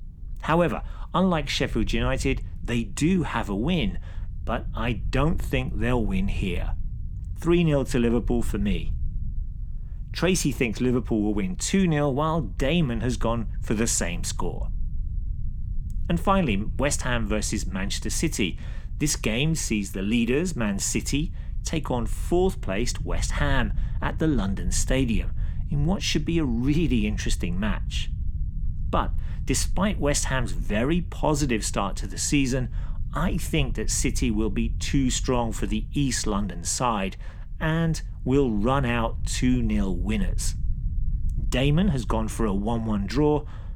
However, unlike Sheffield United, they do have a win, but I don't think they'll win here. 3 0 to Liverpool for me. Tracy thinks Liverpool will win 2 0, while Damon has gone for the same score. And finally, West Ham versus Manchester City. This game sees the leaders, Man City, Take on fourth placed West Ham at the London Stadium in what should be a really interesting match. But despite West Ham's very positive start to the season, I think that City will be too strong for the East London side and will run out 2 0 winners. Damon has gone for a 1 1 draw,